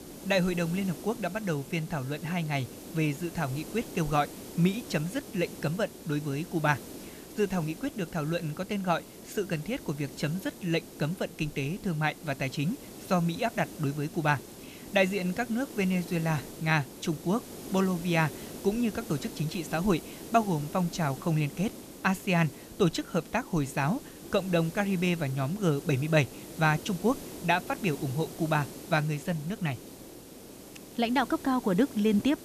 Đại hội đồng Liên hợp quốc đã bắt đầu phiên thảo luận 2 ngày về dự thảo nghị quyết kêu gọi Mỹ chấm dứt lệnh cấm vận đối với Cuba. Dự thảo nghị quyết được thảo luận có tên gọi Sự cần thiết của việc chấm dứt lệnh cấm vận kinh tế, thương mại và tài chính do Mỹ áp đặt đối với Cuba. Đại diện các nước Venezuela, Nga, Trung Quốc, Bolivia cũng như các tổ chức chính trị xã hội bao gồm phong trào không liên kết, ASEAN, tổ chức hợp tác hồi giáo, cộng đồng Caribe và nhóm G77 và Trung Quốc đã phát biểu ủng hộ Cuba và người dân nước này lãnh đạo cấp cao của đức liên tiếp